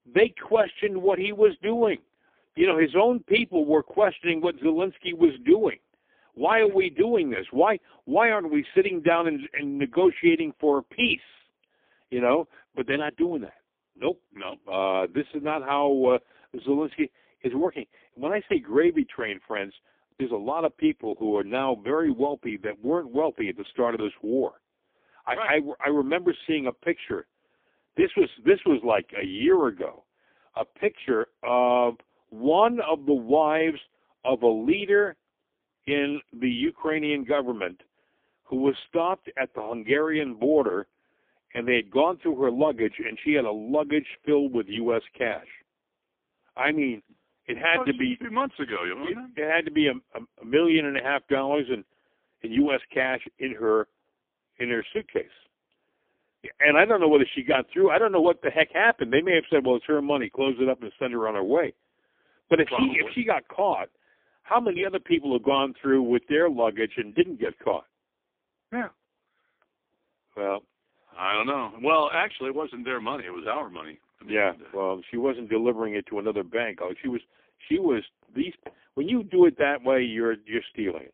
they questioned what he was doing. You know, his own people were questioning what Zelensky was doing. Why mm-hmm. are we doing this? Why why aren't we sitting down and, and negotiating for peace? You know, but they're not doing that. Nope. Nope. Uh, this is not how uh, Zelensky is working. When I say gravy train, friends, there's a lot of people who are now very wealthy that weren't wealthy at the start of this war. Right. I, I, I remember seeing a picture. This was, this was like a year ago a picture of one of the wives of a leader in the Ukrainian government who was stopped at the Hungarian border. And they had gone through her luggage, and she had a luggage filled with U.S. cash. I mean, it, had to, be, ago, it, that? it had to be a few months ago. It had to be a million and a half dollars in, in U.S. cash in her in her suitcase. And I don't know whether she got through. I don't know what the heck happened. They may have said, "Well, it's her money. Close it up and send her on her way." But if Probably. she if she got caught, how many other people have gone through with their luggage and didn't get caught? Yeah. Well. I don't know. Well, actually, it wasn't their money; it was our money. To yeah. To. Well, she wasn't delivering it to another bank. She was. She was these. When you do it that way, you're you're stealing